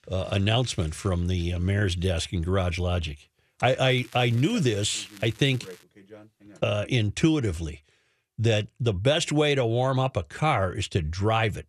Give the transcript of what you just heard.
uh, announcement from the mayor's desk in garage logic i i, I knew this i think uh, intuitively that the best way to warm up a car is to drive it